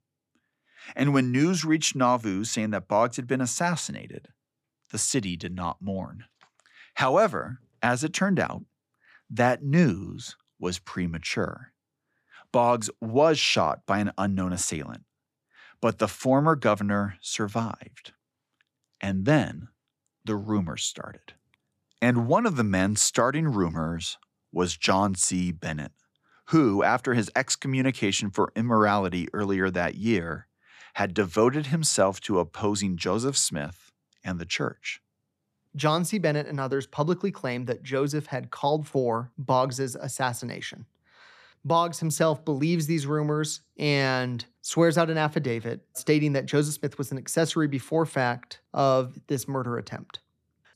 And when news reached Nauvoo saying that Boggs had been assassinated, the city did not mourn. However, as it turned out, that news was premature. Boggs was shot by an unknown assailant, but the former governor survived. And then the rumors started. And one of the men starting rumors was John C. Bennett, who, after his excommunication for immorality earlier that year, had devoted himself to opposing Joseph Smith and the church. John C. Bennett and others publicly claimed that Joseph had called for Boggs' assassination. Boggs himself believes these rumors and swears out an affidavit stating that Joseph Smith was an accessory before fact of this murder attempt.